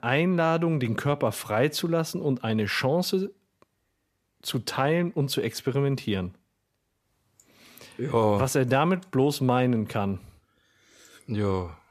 Einladung, den Körper freizulassen und eine Chance zu teilen und zu experimentieren? Jo. Was er damit bloß meinen kann? Jo.